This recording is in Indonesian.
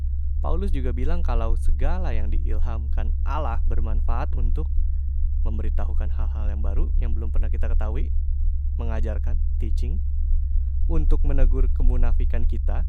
Paulus juga bilang kalau segala yang diilhamkan Allah bermanfaat untuk memberitahukan hal-hal yang baru yang belum pernah kita ketahui, mengajarkan, teaching, untuk menegur kemunafikan kita